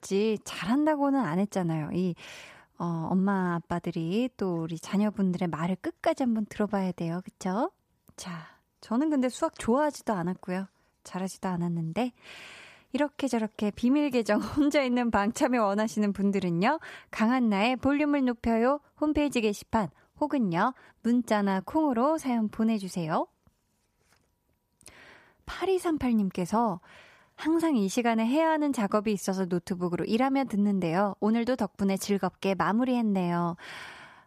잘한다고는 안 했잖아요. 이 어, 엄마 아빠들이 또 우리 자녀분들의 말을 끝까지 한번 들어봐야 돼요. 그쵸자 저는 근데 수학 좋아하지도 않았고요, 잘하지도 않았는데. 이렇게 저렇게 비밀 계정 혼자 있는 방참에 원하시는 분들은요, 강한나의 볼륨을 높여요, 홈페이지 게시판, 혹은요, 문자나 콩으로 사연 보내주세요. 8238님께서 항상 이 시간에 해야 하는 작업이 있어서 노트북으로 일하면 듣는데요. 오늘도 덕분에 즐겁게 마무리했네요.